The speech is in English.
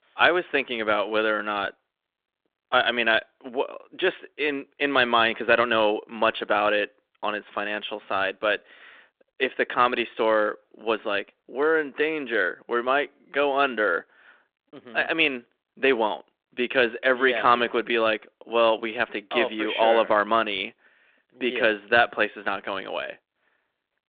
I was thinking about whether or not I mean, I w- just in in my mind because I don't know much about it on its financial side. But if the comedy store was like we're in danger, we might go under. Mm-hmm. I, I mean, they won't because every yeah, comic yeah. would be like, "Well, we have to give oh, you sure. all of our money because yeah. that place is not going away."